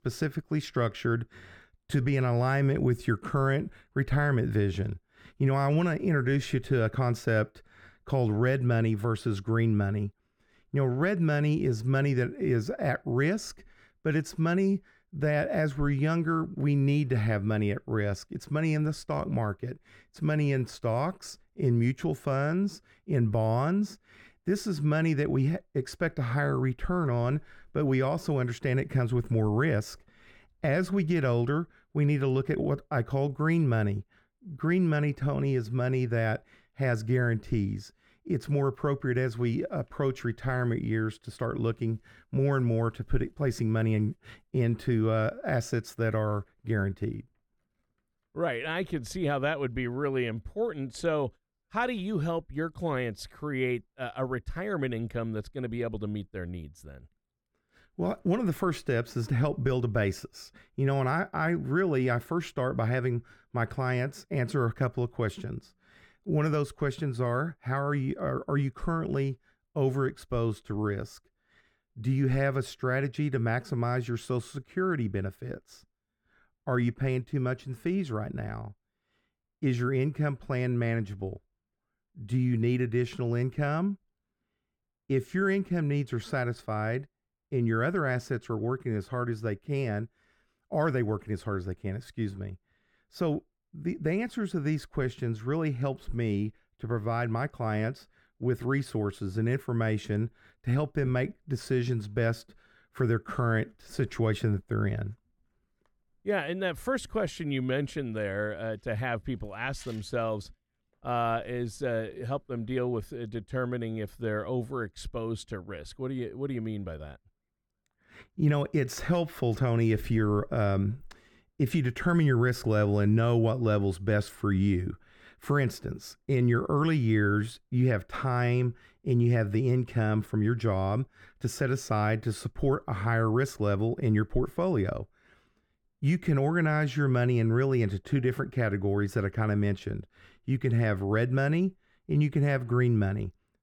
structured to be in alignment with your current retirement vision. You know, I want to introduce you to a concept called red money versus green money. You know, red money is money that is at risk, but it's money that as we're younger, we need to have money at risk. It's money in the stock market, it's money in stocks, in mutual funds, in bonds. This is money that we expect a higher return on, but we also understand it comes with more risk. As we get older, we need to look at what I call green money. Green money, Tony, is money that has guarantees. It's more appropriate as we approach retirement years to start looking more and more to put it, placing money in, into uh, assets that are guaranteed. Right, I could see how that would be really important. So, how do you help your clients create a retirement income that's going to be able to meet their needs? Then well one of the first steps is to help build a basis you know and I, I really i first start by having my clients answer a couple of questions one of those questions are how are you are, are you currently overexposed to risk do you have a strategy to maximize your social security benefits are you paying too much in fees right now is your income plan manageable do you need additional income if your income needs are satisfied and your other assets are working as hard as they can, are they working as hard as they can? Excuse me. So the, the answers to these questions really helps me to provide my clients with resources and information to help them make decisions best for their current situation that they're in. Yeah, and that first question you mentioned there uh, to have people ask themselves uh, is uh, help them deal with uh, determining if they're overexposed to risk. What do you, what do you mean by that? You know, it's helpful, Tony, if you're um, if you determine your risk level and know what level's best for you. For instance, in your early years, you have time and you have the income from your job to set aside to support a higher risk level in your portfolio. You can organize your money and in really into two different categories that I kind of mentioned. You can have red money and you can have green money.